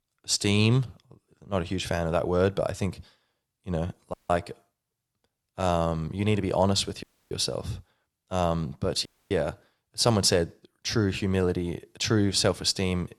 esteem. I'm not a huge fan of that word, but I think, you know, like um, you need to be honest with yourself. Um, but yeah, someone said true humility, true self esteem